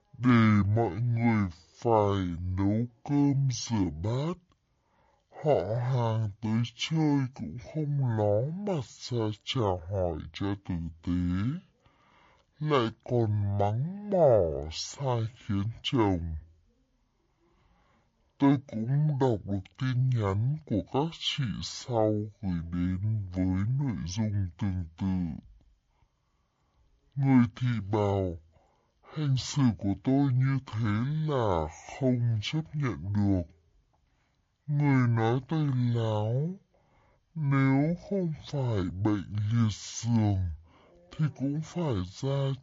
để mọi người phải nấu cơm rửa bát Họ hàng tới chơi cũng không ló mặt ra chào hỏi cho tử tế, lại còn mắng mỏ sai khiến chồng. Tôi cũng đọc được tin nhắn của các chị sau gửi đến với nội dung tương tự. Người thị bảo, hành xử của tôi như thế là không chấp nhận được. Người nói tôi láo, nếu không phải bệnh liệt giường thì cũng phải ra